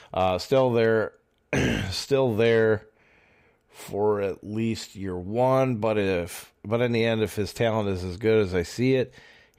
Uh, still there. Still there for at least year one, but if but in the end, if his talent is as good as I see it,